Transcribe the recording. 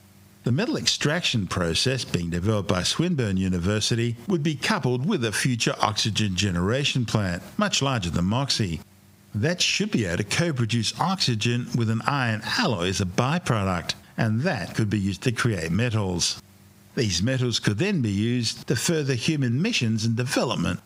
The metal extraction process being developed by Swinburne University would be coupled with a future oxygen generation plant, much larger than Moxie. That should be able to co-produce oxygen with an iron alloy as a byproduct, and that could be used to create metals. These metals could then be used to further human missions and development